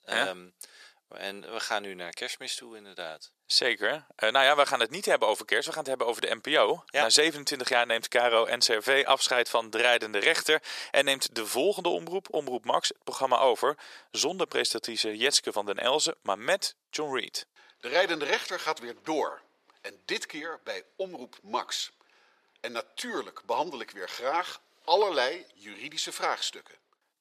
Um, ja. En We gaan nu naar kerstmis toe, inderdaad. Zeker. Uh, nou ja, we gaan het niet hebben over kerst. We gaan het hebben over de NPO. Ja. Na 27 jaar neemt Caro NCRV afscheid van de rijdende rechter en neemt de volgende omroep, omroep Max, het programma over. Zonder prestatieze Jetske van Den Elzen, maar met John Reed. De rijdende rechter gaat weer door. En dit keer bij omroep Max. En natuurlijk behandel ik weer graag. Allerlei juridische vraagstukken.